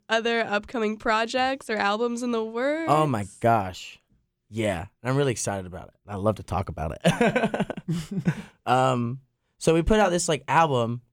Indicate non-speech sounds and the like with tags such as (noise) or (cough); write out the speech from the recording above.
other upcoming projects or albums in the works? Oh my gosh, yeah, I'm really excited about it. I love to talk about it. (laughs) (laughs) um, so we put out this like album